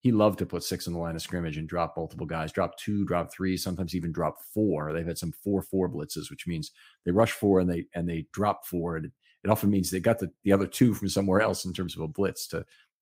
love to put six in the line of scrimmage and drop multiple guys drop two drop three sometimes even drop four they've had some four four blitzes which means they rush four and they and they drop four and it often means they got the, the other two from somewhere else in terms of a blitz to